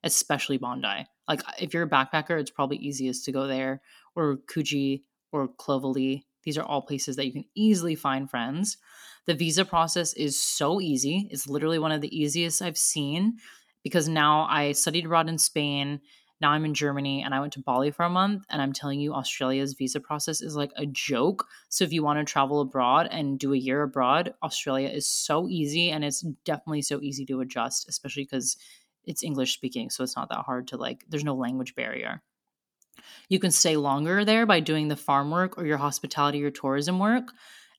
especially Bondi. Like if you're a backpacker, it's probably easiest to go there or Coogee or Clovelly. These are all places that you can easily find friends. The visa process is so easy. It's literally one of the easiest I've seen because now I studied abroad in Spain. Now I'm in Germany and I went to Bali for a month. And I'm telling you, Australia's visa process is like a joke. So if you want to travel abroad and do a year abroad, Australia is so easy and it's definitely so easy to adjust, especially because it's English speaking. So it's not that hard to like, there's no language barrier. You can stay longer there by doing the farm work or your hospitality or tourism work.